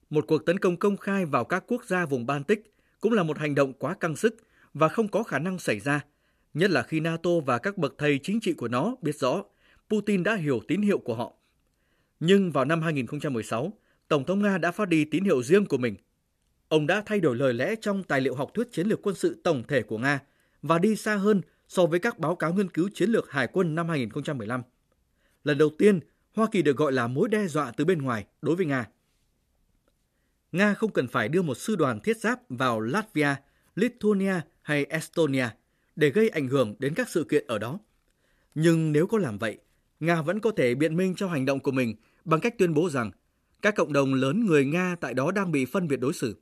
Một cuộc tấn công công khai vào các quốc gia vùng Baltic cũng là một hành động quá căng sức và không có khả năng xảy ra, nhất là khi NATO và các bậc thầy chính trị của nó biết rõ, Putin đã hiểu tín hiệu của họ. Nhưng vào năm 2016, tổng thống Nga đã phát đi tín hiệu riêng của mình. Ông đã thay đổi lời lẽ trong tài liệu học thuyết chiến lược quân sự tổng thể của Nga và đi xa hơn so với các báo cáo nghiên cứu chiến lược hải quân năm 2015. Lần đầu tiên, Hoa Kỳ được gọi là mối đe dọa từ bên ngoài đối với Nga. Nga không cần phải đưa một sư đoàn thiết giáp vào Latvia Lithuania hay Estonia để gây ảnh hưởng đến các sự kiện ở đó. Nhưng nếu có làm vậy, Nga vẫn có thể biện minh cho hành động của mình bằng cách tuyên bố rằng các cộng đồng lớn người Nga tại đó đang bị phân biệt đối xử.